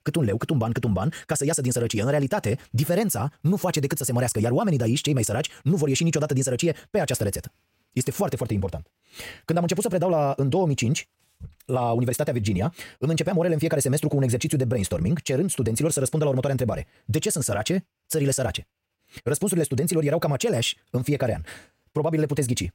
cât un leu, cât un ban, cât un ban, ca să iasă din sărăcie. În realitate, diferența nu face decât să se mărească, iar oamenii de aici, cei mai săraci, nu vor ieși niciodată din sărăcie pe această rețetă. Este foarte, foarte important. Când am început să predau la, în 2005, la Universitatea Virginia, îmi începeam orele în fiecare semestru cu un exercițiu de brainstorming, cerând studenților să răspundă la următoarea întrebare. De ce sunt sărace țările sărace? Răspunsurile studenților erau cam aceleași în fiecare an. Probabil le puteți ghici.